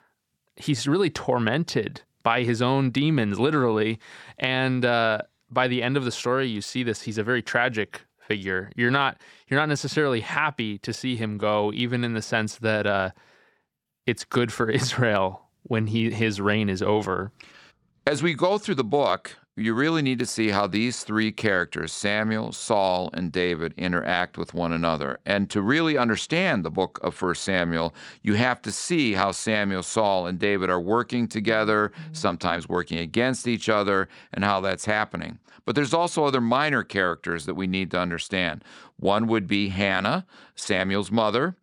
he's really tormented by his own demons literally and uh, by the end of the story you see this he's a very tragic figure you're not you're not necessarily happy to see him go even in the sense that uh, it's good for israel when he, his reign is over as we go through the book you really need to see how these three characters, Samuel, Saul, and David, interact with one another. And to really understand the book of 1 Samuel, you have to see how Samuel, Saul, and David are working together, mm-hmm. sometimes working against each other, and how that's happening. But there's also other minor characters that we need to understand. One would be Hannah, Samuel's mother,